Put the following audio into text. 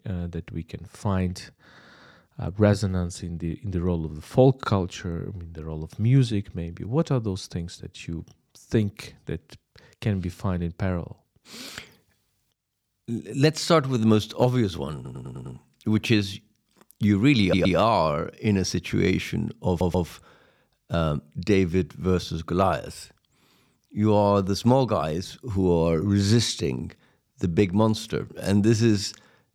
that we can find uh, resonance in the in the role of the folk culture, in the role of music. Maybe what are those things that you think that can be found in parallel? Let's start with the most obvious one, which is. You really are in a situation of uh, David versus Goliath. You are the small guys who are resisting the big monster and this is